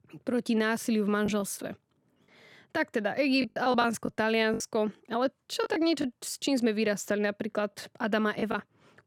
proti násiliu v manželstve. Tak teda Egypt, Albánsko, Taliansko, ale čo tak niečo, s čím sme vyrastali, napríklad Adama Eva.